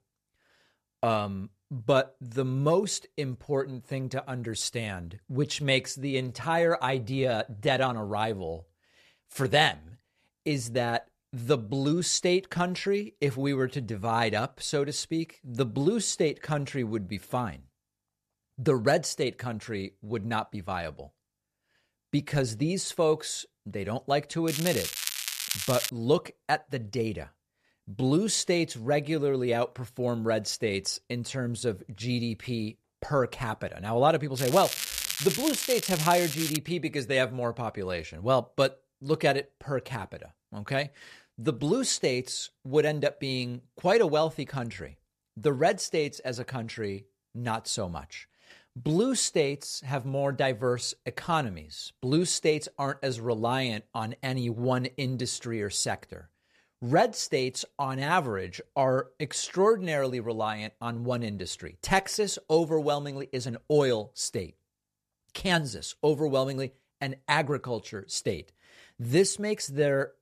Um. But the most important thing to understand, which makes the entire idea dead on arrival for them, is that the blue state country, if we were to divide up, so to speak, the blue state country would be fine. The red state country would not be viable. Because these folks, they don't like to admit it, but look at the data. Blue states regularly outperform red states in terms of GDP per capita. Now, a lot of people say, well, the blue states have higher GDP because they have more population. Well, but look at it per capita, okay? The blue states would end up being quite a wealthy country. The red states, as a country, not so much. Blue states have more diverse economies, blue states aren't as reliant on any one industry or sector. Red states on average are extraordinarily reliant on one industry. Texas overwhelmingly is an oil state. Kansas overwhelmingly an agriculture state. This makes their